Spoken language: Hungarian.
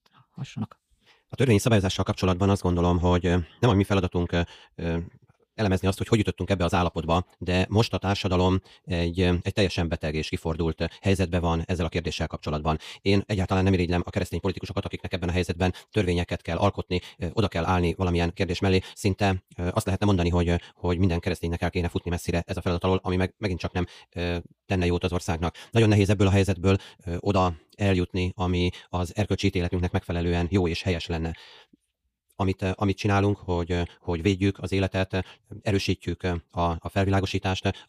A törvényi szabályozással kapcsolatban azt gondolom, hogy nem a mi feladatunk elemezni azt, hogy hogy jutottunk ebbe az állapotba, de most a társadalom, egy, egy teljesen beteg és kifordult helyzetbe van ezzel a kérdéssel kapcsolatban. Én egyáltalán nem irigylem a keresztény politikusokat, akiknek ebben a helyzetben törvényeket kell alkotni, oda kell állni valamilyen kérdés mellé. Szinte azt lehetne mondani, hogy hogy minden kereszténynek el kéne futni messzire ez a feladat alól, ami meg, megint csak nem. Tenne jót az országnak. Nagyon nehéz ebből a helyzetből oda eljutni, ami az erkölcsi életünknek megfelelően jó és helyes lenne. Amit, amit csinálunk, hogy hogy védjük az életet, erősítjük a, a felvilágosítást,